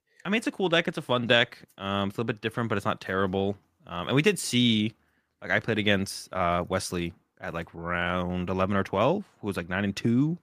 I mean, it's a cool deck. It's a fun deck. Um, it's a little bit different, but it's not terrible. Um, and we did see, like, I played against uh Wesley at like round eleven or twelve, who was like nine and two